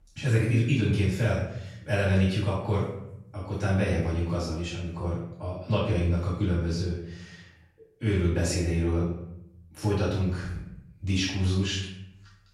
És ezeket id- időnként fel elevenítjük, akkor akkor talán bejebb vagyunk azzal is, amikor a napjainknak a különböző őrült beszédeiről folytatunk diskurzust,